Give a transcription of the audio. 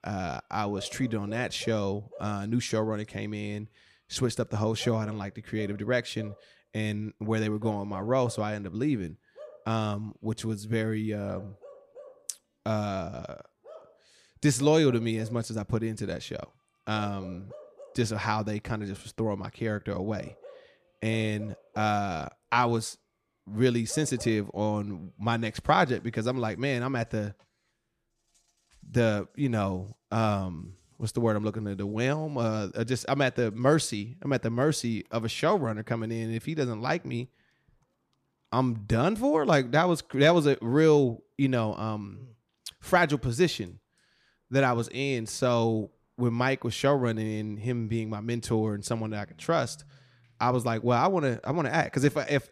I was treated on that show. Uh, new showrunner came in, switched up the whole show. I didn't like the creative direction and where they were going on my role so i ended up leaving um which was very um uh disloyal to me as much as i put into that show um just how they kind of just was throwing my character away and uh i was really sensitive on my next project because i'm like man i'm at the the you know um What's the word? I'm looking at the whelm? Uh, just I'm at the mercy. I'm at the mercy of a showrunner coming in. And if he doesn't like me, I'm done for. Like that was that was a real you know um, fragile position that I was in. So when Mike was showrunning him being my mentor and someone that I could trust, I was like, well, I want to I want to act. Because if if